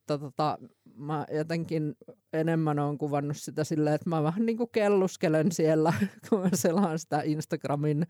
tota, mä jotenkin enemmän olen kuvannut sitä silleen, että mä vähän niin kuin kelluskelen siellä, kun sitä Instagramin